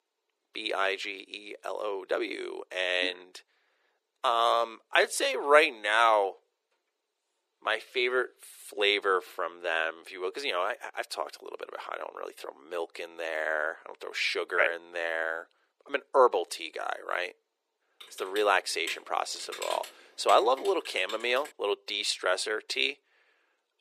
b-i-g-e-l-o-w and yeah. um i'd say right now my favorite flavor from them if you will because you know I, i've talked a little bit about how i don't really throw milk in there i don't throw sugar right. in there i'm an herbal tea guy right the relaxation process of it all. So, I love a little chamomile, a little de stressor tea.